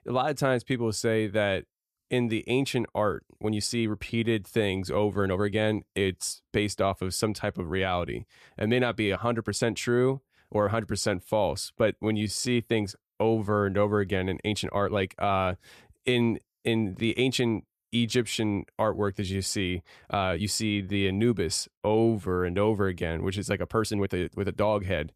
a lot of times people say that in the ancient art, when you see repeated things over and over again, it's based off of some type of reality. It may not be 100% true or 100% false. But when you see things over and over again in ancient art like uh in in the ancient Egyptian artwork that you see, uh, you see the Anubis over and over again, which is like a person with a with a dog head